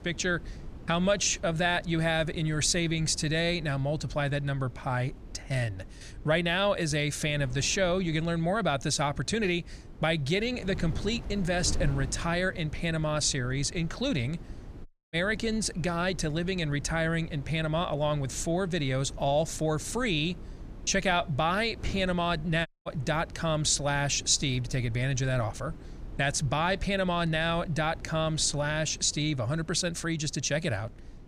Picture. How much of that you have in your savings today, now multiply that number by 10. Right now, as a fan of the show, you can learn more about this opportunity by getting the Complete Invest and Retire in Panama series, including American's Guide to Living and Retiring in Panama, along with four videos, all for free. Check out buypanamanow.com slash steve to take advantage of that offer. That's buypanamanow.com slash Steve, 100% free just to check it out